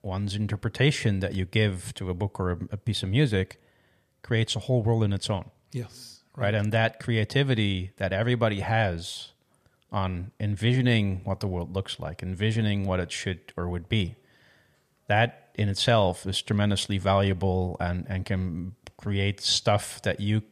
one's interpretation that you give to a book or a piece of music creates a whole world in its own yes right and that creativity that everybody has on envisioning what the world looks like envisioning what it should or would be that in itself is tremendously valuable and, and can create stuff that you